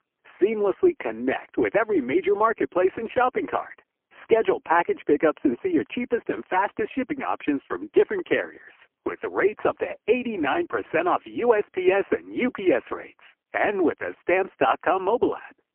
seamlessly connect with every major marketplace and shopping cart. Schedule package pickups and see your cheapest and fastest shipping options from different carriers with rates up to 89% off USPS and UPS rates. And with the stamps.com mobile app,